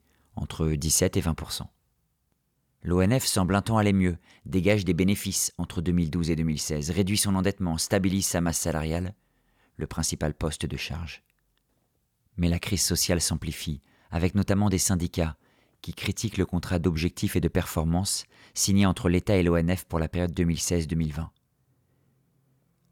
entre 17 et 20%. L'ONF semble un temps aller mieux, dégage des bénéfices entre 2012 et 2016, réduit son endettement, stabilise sa masse salariale, le principal poste de charge. Mais la crise sociale s'amplifie, avec notamment des syndicats qui critiquent le contrat d'objectifs et de performances signé entre l'État et l'ONF pour la période